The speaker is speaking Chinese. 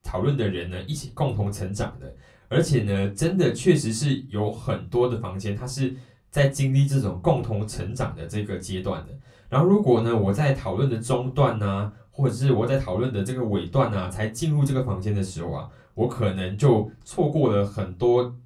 讨论的人呢，一起共同成长的。而且呢，真的确实是有很多的房间，它是在经历这种共同成长的这个阶段的。然后，如果呢我在讨论的中段呢、啊，或者是我在讨论的这个尾段呢、啊，才进入这个房间的时候啊，我可能就错过了很多